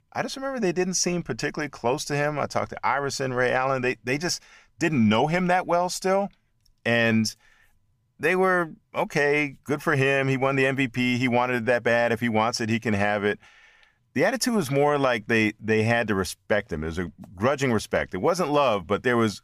I just remember they didn't seem particularly close to him. I talked to Iris and Ray Allen. They they just didn't know him that well still. And they were, okay, good for him. He won the MVP. He wanted it that bad. If he wants it, he can have it. The attitude was more like they, they had to respect him. It was a grudging respect. It wasn't love, but there was